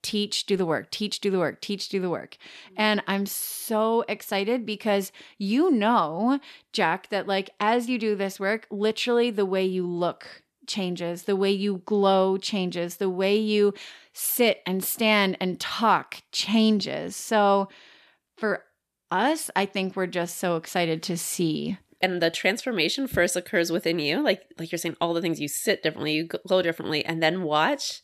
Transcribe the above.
teach, do the work, teach, do the work, teach, do the work. And I'm so excited because you know, Jack, that like as you do this work, literally the way you look changes, the way you glow changes, the way you sit and stand and talk changes. So, for us i think we're just so excited to see and the transformation first occurs within you like like you're saying all the things you sit differently you glow differently and then watch